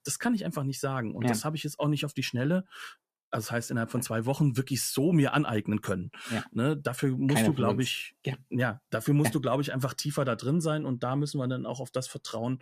Das kann ich einfach nicht sagen. Und ja. das habe ich jetzt auch nicht auf die Schnelle. Also, das heißt, innerhalb von zwei Wochen wirklich so mir aneignen können. Ja. Ne? Dafür musst Keine du, glaube ich, ja. ja, ja. glaub ich, einfach tiefer da drin sein. Und da müssen wir dann auch auf das Vertrauen,